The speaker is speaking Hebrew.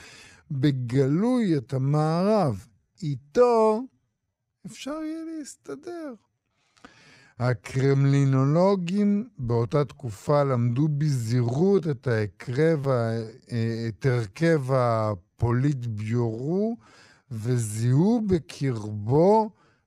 בגלוי את המערב. איתו אפשר יהיה להסתדר. הקרמלינולוגים באותה תקופה למדו בזהירות את, את הרכב הפוליט ביורו, וזיהו בקרבו